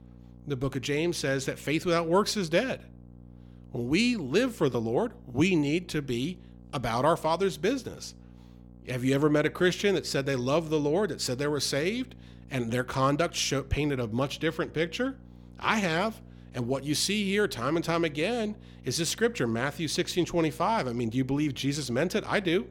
The book of James says that faith without works is dead. When we live for the Lord, we need to be about our Father's business. Have you ever met a Christian that said they loved the Lord, that said they were saved, and their conduct painted a much different picture? I have. And what you see here, time and time again, is this scripture, Matthew 16, 25. I mean, do you believe Jesus meant it? I do.